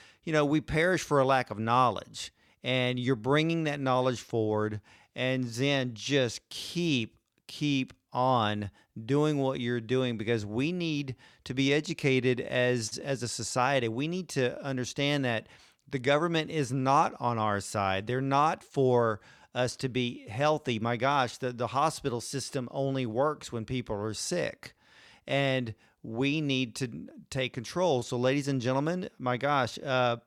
you know, we perish for a lack of knowledge and you're bringing that knowledge forward. And then just keep, keep on doing what you're doing because we need to be educated as, as a society. We need to understand that the government is not on our side, they're not for us to be healthy. My gosh, the, the hospital system only works when people are sick. And we need to take control. So, ladies and gentlemen, my gosh, uh,